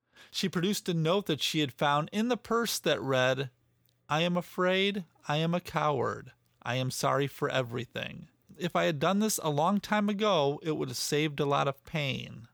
she produced a note that she had found in the purse that read i am afraid i am a coward i am sorry for everything if i had done this a long time ago it would have saved a lot of pain